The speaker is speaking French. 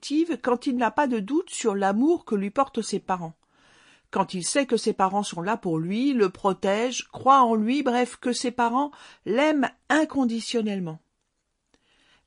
quand il n'a pas de doute sur l'amour que lui portent ses parents quand il sait que ses parents sont là pour lui, le protègent, croit en lui, bref, que ses parents l'aiment inconditionnellement.